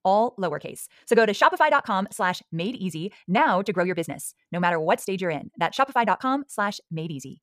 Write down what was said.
all lowercase so go to shopify.com slash made easy now to grow your business no matter what stage you're in that shopify.com slash made easy